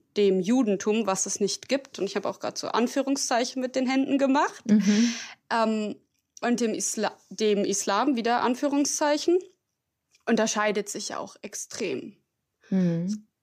dem Judentum, was es nicht gibt, und ich habe auch gerade so Anführungszeichen mit den Händen gemacht, mhm. ähm, und dem, Isla- dem Islam wieder Anführungszeichen, unterscheidet sich auch extrem. Es